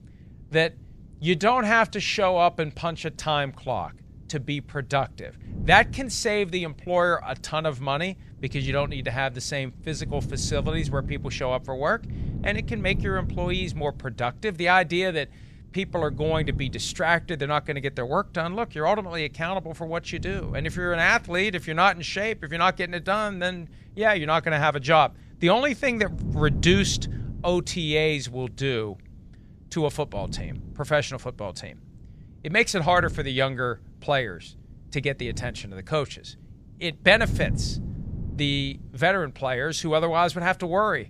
that you don't have to show up and punch a time clock to be productive. That can save the employer a ton of money because you don't need to have the same physical facilities where people show up for work. And it can make your employees more productive. The idea that people are going to be distracted they're not going to get their work done look you're ultimately accountable for what you do and if you're an athlete if you're not in shape if you're not getting it done then yeah you're not going to have a job the only thing that reduced ota's will do to a football team professional football team it makes it harder for the younger players to get the attention of the coaches it benefits the veteran players who otherwise would have to worry